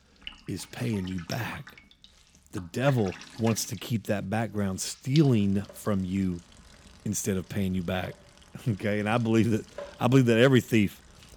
is paying you back the devil wants to keep that background stealing from you instead of paying you back okay and i believe that i believe that every thief